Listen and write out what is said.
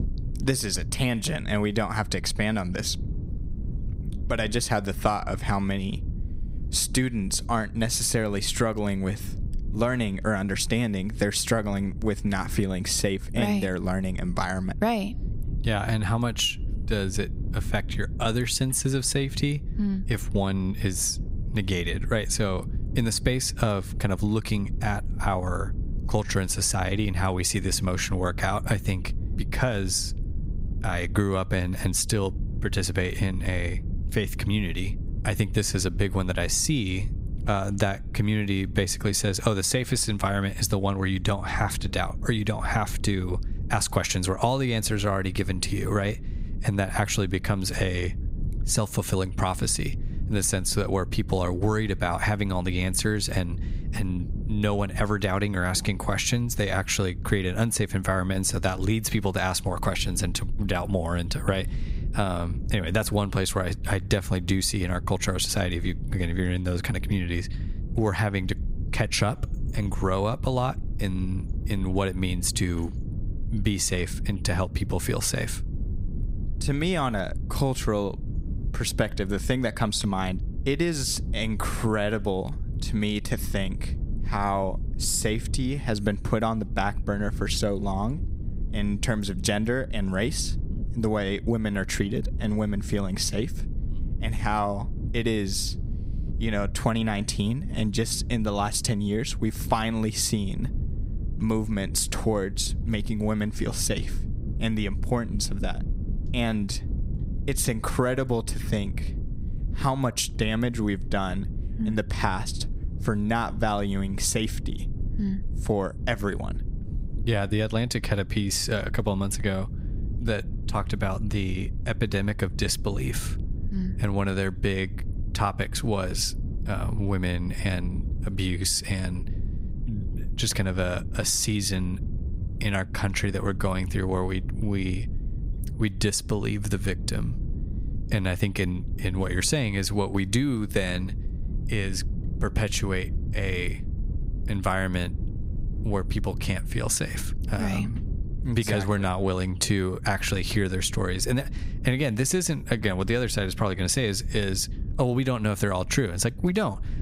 this is a tangent and we don't have to expand on this. But I just had the thought of how many students aren't necessarily struggling with learning or understanding. They're struggling with not feeling safe in right. their learning environment. Right. Yeah. And how much does it affect your other senses of safety mm. if one is. Negated, right? So, in the space of kind of looking at our culture and society and how we see this emotion work out, I think because I grew up in and still participate in a faith community, I think this is a big one that I see. Uh, that community basically says, oh, the safest environment is the one where you don't have to doubt or you don't have to ask questions, where all the answers are already given to you, right? And that actually becomes a self fulfilling prophecy. In the sense that, where people are worried about having all the answers and and no one ever doubting or asking questions, they actually create an unsafe environment. And So that leads people to ask more questions and to doubt more. And to, right, um, anyway, that's one place where I, I definitely do see in our culture our society. If you again, if you're in those kind of communities, we're having to catch up and grow up a lot in in what it means to be safe and to help people feel safe. To me, on a cultural perspective the thing that comes to mind it is incredible to me to think how safety has been put on the back burner for so long in terms of gender and race and the way women are treated and women feeling safe and how it is you know 2019 and just in the last 10 years we've finally seen movements towards making women feel safe and the importance of that and it's incredible to think how much damage we've done mm. in the past for not valuing safety mm. for everyone, yeah, the Atlantic had a piece uh, a couple of months ago that talked about the epidemic of disbelief, mm. and one of their big topics was uh, women and abuse and just kind of a a season in our country that we're going through where we we we disbelieve the victim, and I think in, in what you're saying is what we do then is perpetuate a environment where people can't feel safe, um, right. exactly. because we're not willing to actually hear their stories. And that, and again, this isn't again what the other side is probably going to say is is oh well we don't know if they're all true. And it's like we don't.